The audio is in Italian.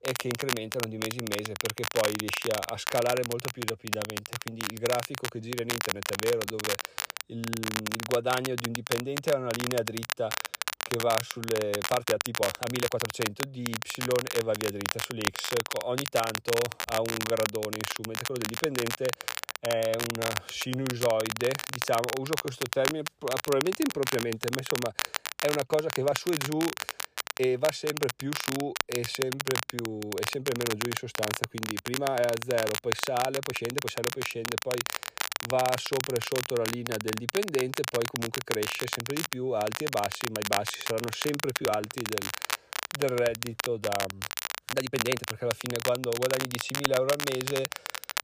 e che incrementano di mese in mese, perché poi riesci a scalare molto più rapidamente. Quindi il grafico che gira in internet è vero, dove il, il guadagno di un dipendente è una linea dritta che va sulle parte a tipo a 1400 di Y e va via dritta sull'X. Ogni tanto ha un gradone in su, mentre quello del dipendente è una sinusoide diciamo uso questo termine probabilmente impropriamente ma insomma è una cosa che va su e giù e va sempre più su e sempre più e sempre meno giù in sostanza quindi prima è a zero poi sale poi scende poi sale poi scende poi va sopra e sotto la linea del dipendente poi comunque cresce sempre di più alti e bassi ma i bassi saranno sempre più alti del, del reddito da, da dipendente perché alla fine quando guadagni 10.000 euro al mese